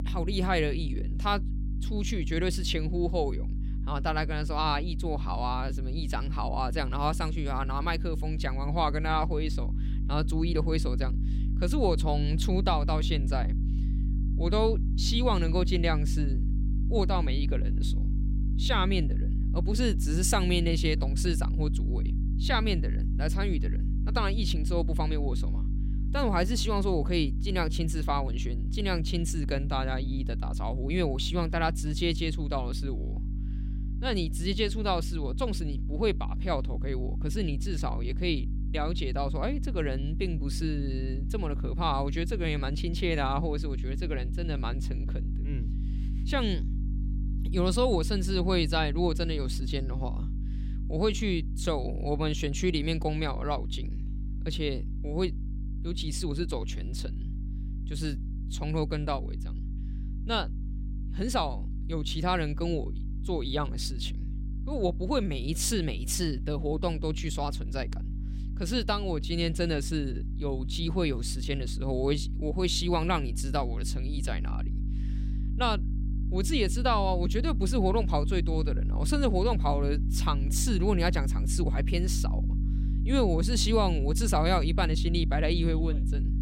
好厉害的议员，他出去绝对是前呼后拥，然后大家跟他说啊，易做好啊，什么易长好啊，这样，然后上去啊，拿麦克风讲完话，跟大家挥手，然后逐一的挥手这样。可是我从出道到现在，我都希望能够尽量是握到每一个人的手，下面的人，而不是只是上面那些董事长或主委，下面的人来参与的人。那当然，疫情之后不方便握手嘛。但我还是希望说，我可以尽量亲自发文宣，尽量亲自跟大家一一的打招呼，因为我希望大家直接接触到的是我。那你直接接触到的是我，纵使你不会把票投给我，可是你至少也可以了解到说，哎、欸，这个人并不是这么的可怕、啊、我觉得这个人也蛮亲切的啊，或者是我觉得这个人真的蛮诚恳的。嗯，像有的时候，我甚至会在如果真的有时间的话，我会去走我们选区里面公庙绕境，而且我会。有几次我是走全程，就是从头跟到尾这样。那很少有其他人跟我做一样的事情，因为我不会每一次每一次的活动都去刷存在感。可是当我今天真的是有机会有时间的时候，我我会希望让你知道我的诚意在哪里。那我自己也知道啊，我绝对不是活动跑最多的人啊，我甚至活动跑的场次，如果你要讲场次，我还偏少。因为我是希望我至少要一半的心力摆在议会问政